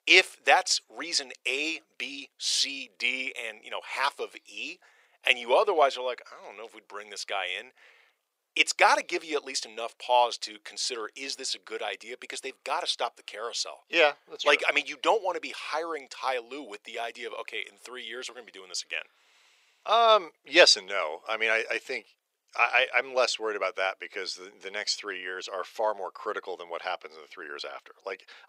If that's reason A, B, C, D, and you know half of E, and you otherwise are like, I don't know if we'd bring this guy in. It's got to give you at least enough pause to consider: is this a good idea? Because they've got to stop the carousel. Yeah, that's like true. I mean, you don't want to be hiring Ty Lu with the idea of okay, in three years we're going to be doing this again. Um, yes and no. I mean, I, I think I, I'm less worried about that because the the next three years are far more critical than what happens in the three years after. Like,